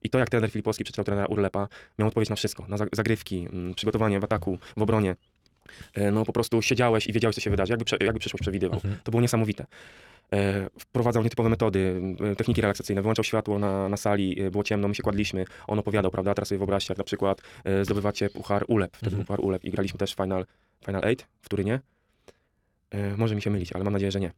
I to, jak trener Filipowski przeczytał trenera Urlepa, Miał odpowiedź na wszystko, na zagrywki, przygotowanie w ataku, w obronie. No, po prostu siedziałeś i wiedziałeś, co się wydarzy, jakby, prze, jakby przyszłość przewidywał. Mm-hmm. To było niesamowite. Wprowadzał nietypowe metody, techniki relaksacyjne, wyłączał światło na, na sali, było ciemno, my się kładliśmy, on opowiadał, mm-hmm. prawda? A teraz sobie wyobraźcie, jak na przykład zdobywacie Puchar Uleb, wtedy mm-hmm. był Puchar Uleb i graliśmy też w final 8 final w Turynie. Może mi się mylić, ale mam nadzieję, że nie.